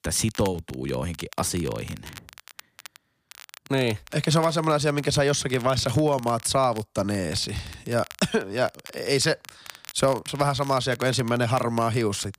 sitoutuu joihinkin asioihin. Niin, ehkä se on vaan semmoinen asia, minkä sä jossakin vaiheessa huomaat saavuttaneesi. Ja, ja ei se, se on, se on vähän sama asia kuin ensimmäinen harmaa hius